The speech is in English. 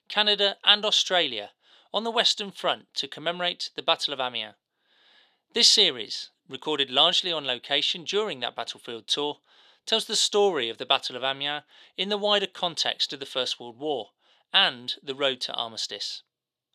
Canada, and Australia on the Western Front to commemorate the Battle of Amiens. This series, recorded largely on location during that battlefield tour, tells the story of the Battle of Amiens in the wider context of the First World War and the road to armistice.